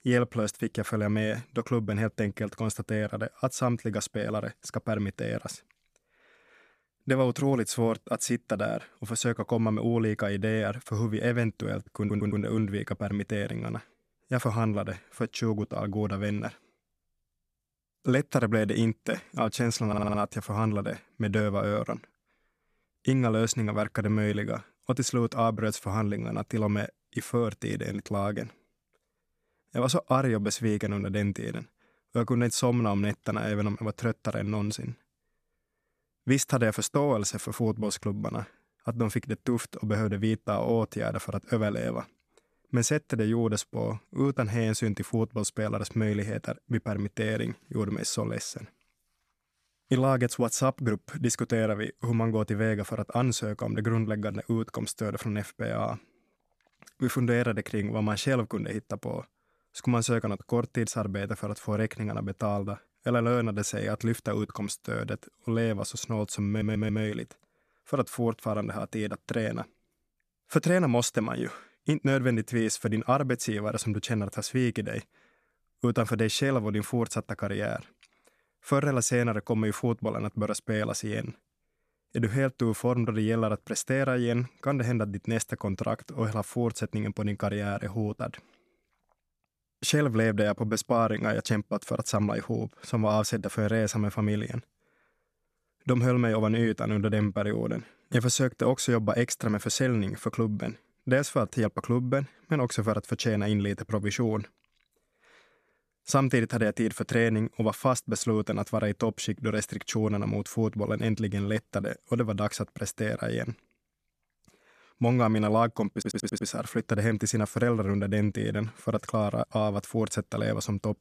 Hjälplöst fick jag följa med då klubben helt enkelt konstaterade att samtliga spelare ska permitteras. Det var otroligt svårt att sitta där och försöka komma med olika idéer för hur vi eventuellt kunde undvika permitteringarna. Jag förhandlade för ett tjugotal goda vänner. Lättare blev det inte av känslan att jag förhandlade med döva öron. Inga lösningar verkade möjliga och till slut avbröts förhandlingarna till och med i förtid enligt lagen. Jag var så arg och under den tiden och jag kunde inte somna om nätterna även om jag var tröttare än någonsin. Visst hade jag förståelse för fotbollsklubbarna, att de fick det tufft och behövde vita åtgärder för att överleva. Men sättet det gjordes på, utan hänsyn till fotbollsspelares möjligheter vid permittering, gjorde mig så ledsen. I lagets Whatsapp-grupp diskuterar vi hur man går till väga för att ansöka om det grundläggande utkomststödet från FBA. Vi funderade kring vad man själv kunde hitta på. Skulle man söka något korttidsarbete för att få räkningarna betalda? Eller lönade det sig att lyfta utkomststödet och leva så snålt som möjligt för att fortfarande ha tid att träna? För träna måste man ju. Inte nödvändigtvis för din arbetsgivare som du känner har svikit dig, utan för dig själv och din fortsatta karriär. Förr eller senare kommer ju fotbollen att börja spelas igen. Är du helt ur form det gäller att prestera igen kan det hända att ditt nästa kontrakt och hela fortsättningen på din karriär är hotad. Själv levde jag på besparingar jag kämpat för att samla ihop, som var avsedda för en resa med familjen. De höll mig ovan ytan under den perioden. Jag försökte också jobba extra med försäljning för klubben, dels för att hjälpa klubben, men också för att förtjäna in lite provision. Samtidigt hade jag tid för träning och var fast besluten att vara i toppskick då restriktionerna mot fotbollen äntligen lättade och det var dags att prestera igen. Många av mina lagkompisar flyttade hem till sina föräldrar under den tiden för att klara av att fortsätta leva som